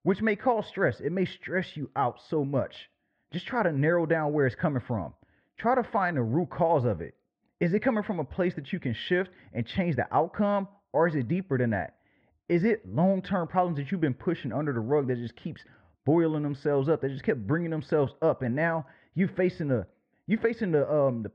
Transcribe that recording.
which may cause stress, it may stress you out so much. Just try to narrow down where it's coming from. Try to find the root cause of it. Is it coming from a place that you can shift and change the outcome or is it deeper than that? Is it long-term problems that you've been pushing under the rug that just keeps Boiling themselves up, they just kept bringing themselves up, and now you facing you facing the um the